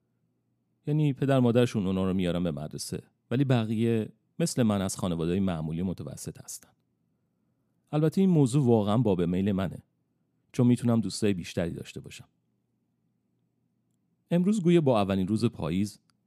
یعنی پدر مادرشون اونا رو میارن به مدرسه ولی بقیه مثل من از خانواده معمولی متوسط هستن. البته این موضوع واقعا با به میل منه چون میتونم دوستای بیشتری داشته باشم. امروز گویه با اولین روز پاییز